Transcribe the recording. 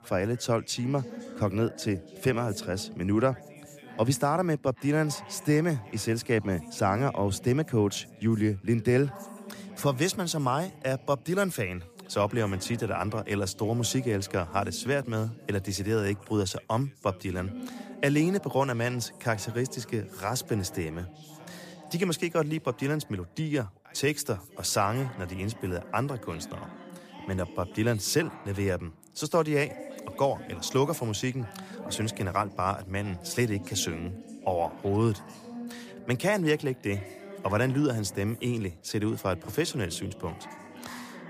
fra alle 12 timer, kogt ned til 55 minutter. Og vi starter med Bob Dylan's stemme i selskab med sanger og stemmecoach Julie Lindell. For hvis man som mig er Bob Dylan-fan, så oplever man tit, at andre eller store musikelskere har det svært med, eller decideret ikke bryder sig om Bob Dylan, alene på grund af mandens karakteristiske raspende stemme. De kan måske godt lide Bob Dylan's melodier, tekster og sange, når de er indspillet af andre kunstnere. Men når Bob Dylan selv leverer dem, så står de af, og går eller slukker for musikken, og synes generelt bare, at manden slet ikke kan synge overhovedet. Men kan han virkelig ikke det? Og hvordan lyder hans stemme egentlig, set ud fra et professionelt synspunkt?